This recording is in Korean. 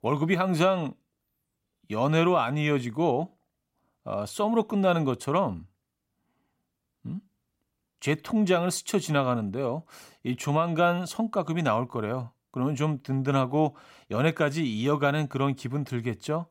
월급이 항상 연애로 안 이어지고 아, 썸으로 끝나는 것처럼 음? 제 통장을 스쳐 지나가는데요 이 조만간 성과급이 나올 거래요 그러면 좀 든든하고 연애까지 이어가는 그런 기분 들겠죠